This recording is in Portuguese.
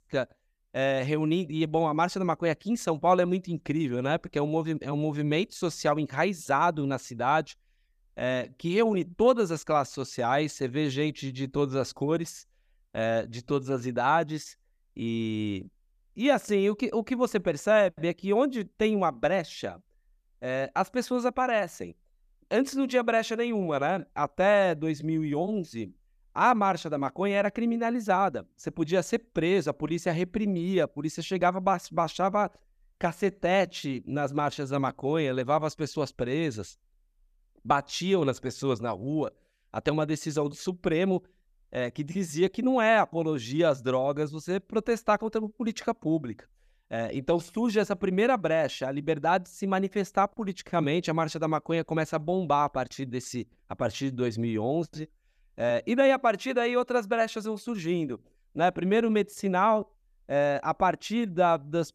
reunindo. E, bom, a Marcha da Maconha aqui em São Paulo é muito incrível, né? Porque é um um movimento social enraizado na cidade, que reúne todas as classes sociais. Você vê gente de todas as cores, de todas as idades, e. E assim, o que que você percebe é que onde tem uma brecha, as pessoas aparecem. Antes não tinha brecha nenhuma, né? Até 2011, a Marcha da Maconha era criminalizada. Você podia ser preso, a polícia reprimia, a polícia chegava, baixava cacetete nas Marchas da Maconha, levava as pessoas presas, batiam nas pessoas na rua. Até uma decisão do Supremo. É, que dizia que não é apologia às drogas você protestar contra a política pública. É, então surge essa primeira brecha, a liberdade de se manifestar politicamente. A Marcha da Maconha começa a bombar a partir desse, a partir de 2011. É, e daí, a partir daí, outras brechas vão surgindo. Né? Primeiro, Medicinal, é, a partir da, dos